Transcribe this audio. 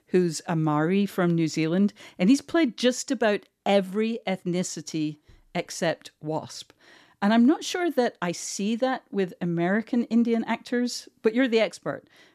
who's a Maori from New Zealand, and he's played just about every ethnicity except Wasp and i'm not sure that i see that with american indian actors but you're the expert